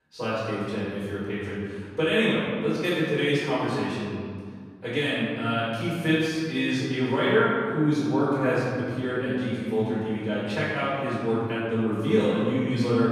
Dave Chen if you're a patron. But anyway, let's get to today's conversation. Again, uh, Keith Phipps is a writer whose work has appeared at GQ Vulture and TV Guide. Check out his work at The Reveal, a new newsletter